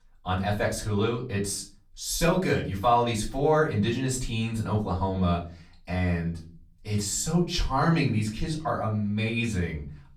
on FX Hulu. It's so good you follow these four indigenous teens in Oklahoma and it's so charming these kids are amazing